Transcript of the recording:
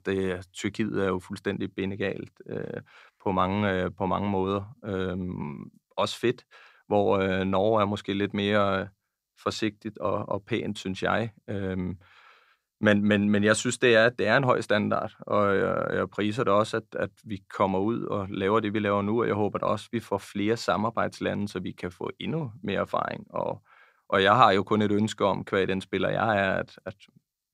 det, Tyrkiet er jo fuldstændig benegalt. Øh, på mange, på mange måder. Øhm, også fedt, hvor Norge er måske lidt mere forsigtigt og, og pænt, synes jeg. Øhm, men, men, men jeg synes, det er, det er en høj standard, og jeg, jeg priser det også, at, at vi kommer ud og laver det, vi laver nu, og jeg håber at også, at vi får flere samarbejdslande, så vi kan få endnu mere erfaring. Og, og jeg har jo kun et ønske om, hver den spiller jeg er, at, at